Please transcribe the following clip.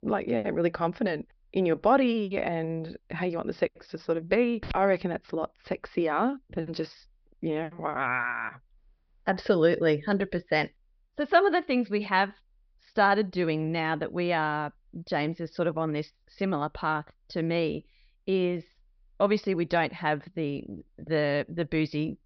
like yeah really confident in your body and how you want the sex to sort of be i reckon that's a lot sexier than just you know wah. absolutely 100% so some of the things we have started doing now that we are james is sort of on this similar path to me is obviously we don't have the the the boozy